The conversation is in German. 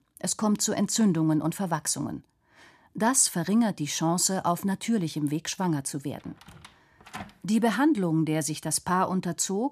Es kommt zu Entzündungen und Verwachsungen. Das verringert die Chance auf natürlichem Weg schwanger zu werden. Die Behandlung, der sich das Paar